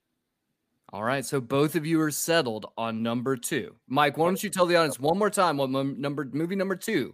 All right, so both of you are settled on number two. Mike, why don't you tell the audience one more time what number, movie number two